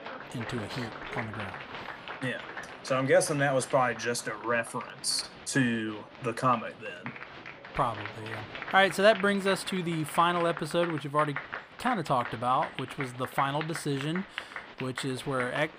into a heap on the ground yeah so i'm guessing that was probably just a reference to the comic then probably yeah all right so that brings us to the final episode which we have already kind of talked about which was the final decision which is where